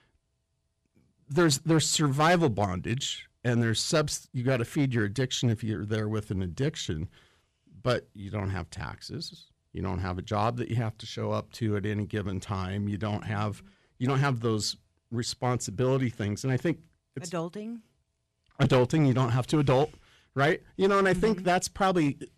there's there's survival bondage and there's subs you got to feed your addiction if you're there with an addiction but you don't have taxes you don't have a job that you have to show up to at any given time you don't have you don't have those responsibility things and i think it's. adulting adulting you don't have to adult right you know and i mm-hmm. think that's probably